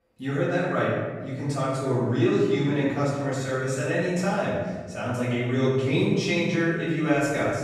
you heard that right. You can talk to a real human in customer service at any time. Sounds like a real game changer if you ask us.